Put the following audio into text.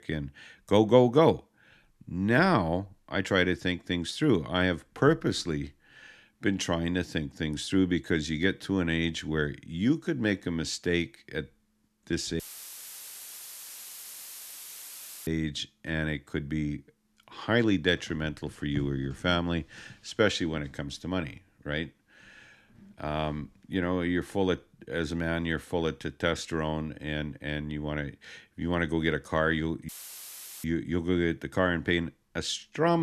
and go, go, go. Now I try to think things through. I have purposely been trying to think things through because you get to an age where you could make a mistake at this age and it could be highly detrimental for you or your family, especially when it comes to money, right? Um, you know, you're full of as a man you're full of testosterone and and you want to you want to go get a car you you you'll go get the car and pay an